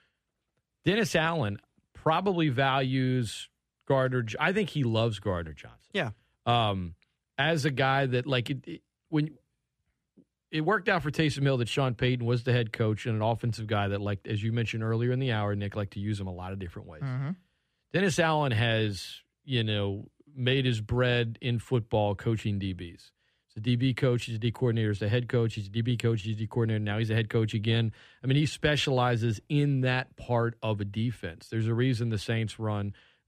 Dennis Allen probably values Gardner I think he loves Gardner Johnson. Yeah. Um as a guy that like it, it, when it worked out for Taysom Hill that sean payton was the head coach and an offensive guy that liked, as you mentioned earlier in the hour, nick liked to use him a lot of different ways. Uh-huh. dennis allen has, you know, made his bread in football, coaching dbs. he's a db coach, he's a d-coordinator, he's a head coach, he's a db coach, he's a d-coordinator, now he's a head coach again. i mean, he specializes in that part of a defense. there's a reason the saints run